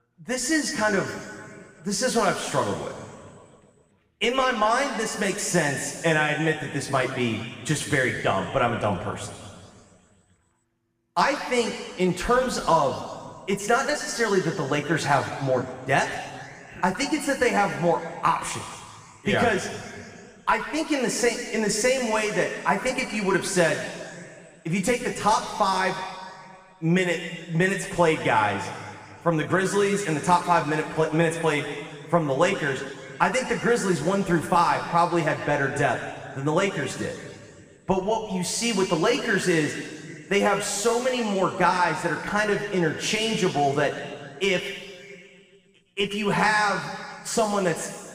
this is kind of this is what i've struggled with in my mind this makes sense and i admit that this might be just very dumb but I'm a dumb person I think in terms of it's not necessarily that the Lakers have more depth I think it's that they have more options because yeah. I think in the same in the same way that I think if you would have said if you take the top five minute minutes played guys from the Grizzlies and the top five minute play, minutes played from the Lakers, I think the Grizzlies one through five probably had better depth than the Lakers did. But what you see with the Lakers is they have so many more guys that are kind of interchangeable that if if you have someone that's